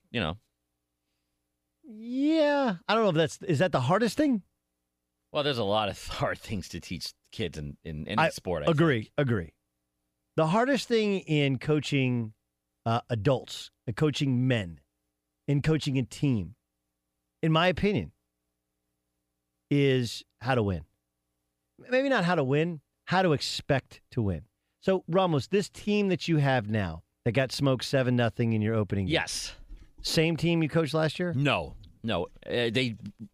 you know. Yeah, I don't know if that's is that the hardest thing. Well, there's a lot of hard things to teach kids in in, in any I, sport. I agree, think. agree. The hardest thing in coaching uh, adults, in coaching men, in coaching a team, in my opinion, is how to win. Maybe not how to win, how to expect to win. So, Ramos, this team that you have now that got smoked seven 0 in your opening game. Yes, same team you coached last year? No, no. Uh, they